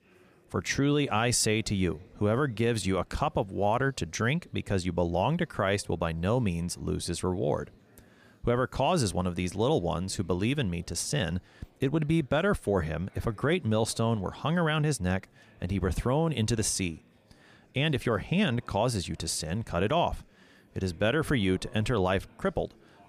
For truly I say to you, whoever gives you a cup of water to drink because you belong to Christ will by no means lose his reward. Whoever causes one of these little ones who believe in me to sin, it would be better for him if a great millstone were hung around his neck and he were thrown into the sea. And if your hand causes you to sin, cut it off. It is better for you to enter life crippled